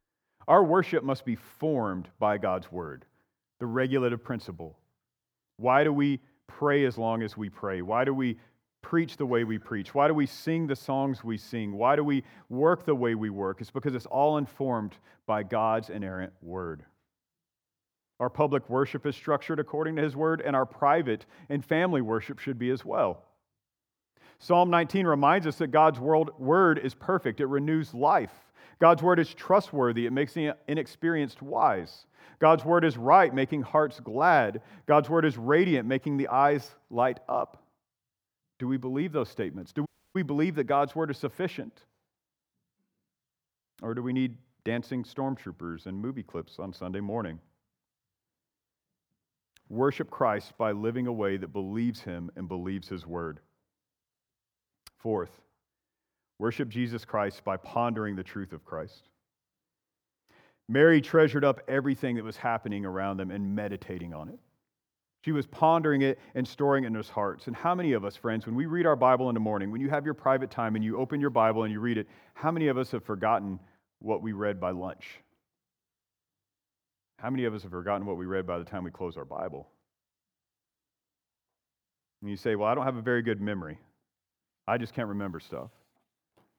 Our worship must be formed by God's word, the regulative principle. Why do we pray as long as we pray? Why do we preach the way we preach? Why do we sing the songs we sing? Why do we work the way we work? It's because it's all informed by God's inerrant word. Our public worship is structured according to his word, and our private and family worship should be as well. Psalm 19 reminds us that God's word is perfect. It renews life. God's word is trustworthy. It makes the inexperienced wise. God's word is right, making hearts glad. God's word is radiant, making the eyes light up. Do we believe those statements? Do we believe that God's word is sufficient? Or do we need dancing stormtroopers and movie clips on Sunday morning? Worship Christ by living a way that believes him and believes his word fourth worship jesus christ by pondering the truth of christ mary treasured up everything that was happening around them and meditating on it she was pondering it and storing it in those hearts and how many of us friends when we read our bible in the morning when you have your private time and you open your bible and you read it how many of us have forgotten what we read by lunch how many of us have forgotten what we read by the time we close our bible and you say well i don't have a very good memory I just can't remember stuff.